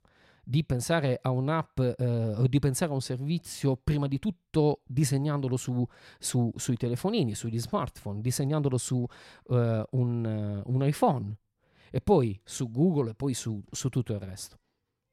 di pensare a un'app eh, o di pensare a un servizio. Prima di tutto disegnandolo su, su, sui telefonini, sugli smartphone, disegnandolo su eh, un, uh, un iPhone e poi su Google e poi su, su tutto il resto.